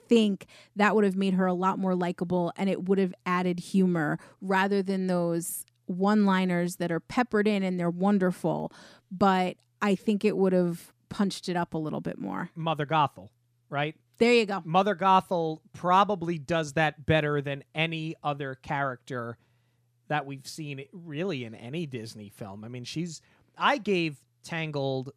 think that would have made her a lot more likable and it would have added humor rather than those one liners that are peppered in and they're wonderful but i think it would have punched it up a little bit more mother gothel right there you go mother gothel probably does that better than any other character that we've seen really in any Disney film. I mean, she's. I gave Tangled